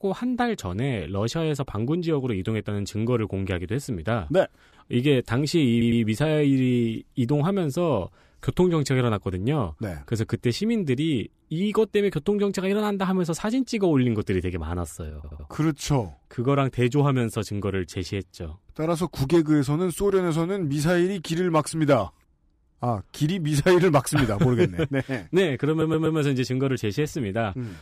한달 전에 러시아에서 방군 지역으로 이동했다는 증거를 공개하기도 했습니다. 네. 이게 당시 이 미사일이 이동하면서 교통정체가 일어났거든요. 네. 그래서 그때 시민들이 이것 때문에 교통정체가 일어난다 하면서 사진 찍어 올린 것들이 되게 많았어요. 그렇죠. 그거랑 대조하면서 증거를 제시했죠. 따라서 국외그에서는 소련에서는 미사일이 길을 막습니다. 아, 길이 미사일을 막습니다. 모르겠네. 네. 네, 그러면서 이제 증거를 제시했습니다. 음.